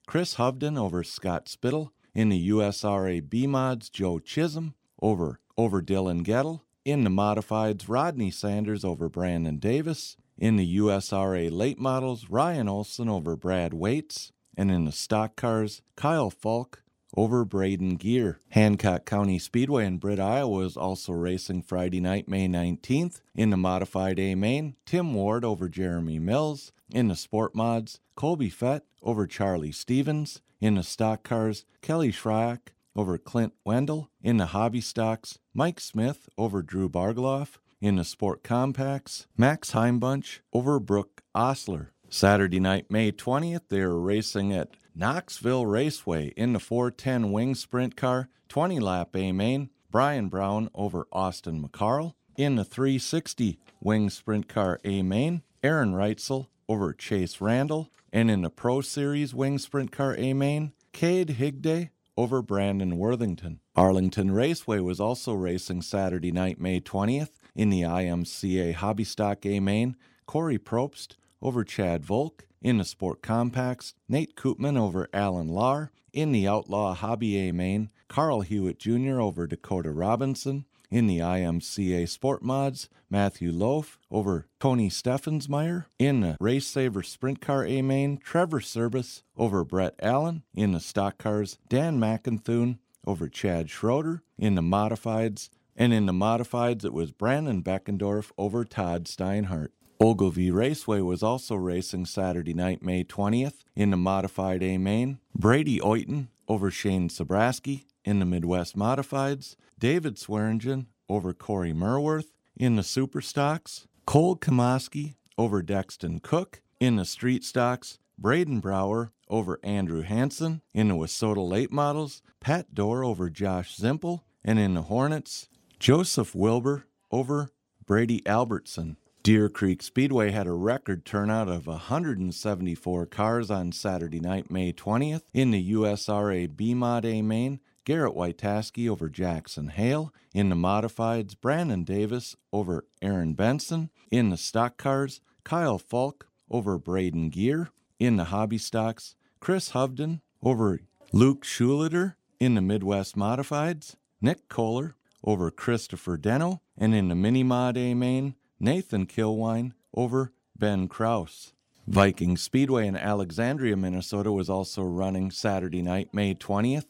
Chris Hovden over Scott Spittle in the USRA B Mods. Joe Chisholm over over Dylan Gettle in the Modifieds. Rodney Sanders over Brandon Davis in the USRA Late Models. Ryan Olson over Brad Waits, and in the Stock Cars, Kyle Falk over Braden Gear. Hancock County Speedway in Britt, Iowa is also racing Friday night, May 19th. In the modified A main, Tim Ward over Jeremy Mills. In the sport mods, Colby Fett over Charlie Stevens. In the stock cars, Kelly Schrock over Clint Wendell. In the hobby stocks, Mike Smith over Drew Bargloff. In the sport compacts, Max Heimbunch over Brooke Osler. Saturday night, May 20th, they are racing at Knoxville Raceway in the 4.10 wing sprint car, 20-lap A-Main, Brian Brown over Austin McCarl. In the 3.60 wing sprint car A-Main, Aaron Reitzel over Chase Randall. And in the Pro Series wing sprint car A-Main, Cade Higday over Brandon Worthington. Arlington Raceway was also racing Saturday night, May 20th, in the IMCA Hobby Stock A-Main, Corey Probst. Over Chad Volk in the Sport Compacts, Nate Koopman over Alan Lar in the Outlaw Hobby A Main, Carl Hewitt Jr. over Dakota Robinson in the IMCA Sport Mods, Matthew Loaf over Tony Steffensmeyer in the Race Saver Sprint Car A Main, Trevor Service over Brett Allen in the Stock Cars, Dan McInthune over Chad Schroeder in the Modifieds, and in the Modifieds it was Brandon Beckendorf over Todd Steinhardt ogilvy Raceway was also racing Saturday night, May 20th, in the Modified A Main. Brady Oyton over Shane Sobraski in the Midwest Modifieds. David Swearingen over Corey Murworth in the Super Stocks. Cole Kamoski over Dexton Cook in the Street Stocks. Braden Brower over Andrew Hansen in the Washtenaw Late Models. Pat Dore over Josh Zimple and in the Hornets. Joseph Wilbur over Brady Albertson. Deer Creek Speedway had a record turnout of 174 cars on Saturday night, May 20th. In the USRA B Mod A Main, Garrett Whitaskey over Jackson Hale. In the Modifieds, Brandon Davis over Aaron Benson. In the Stock Cars, Kyle Falk over Braden Gear. In the Hobby Stocks, Chris Hovden over Luke Schuliter. In the Midwest Modifieds, Nick Kohler over Christopher Denno. And in the Mini Mod A Main, Nathan Kilwine over Ben Kraus, Viking Speedway in Alexandria, Minnesota was also running Saturday night, May 20th,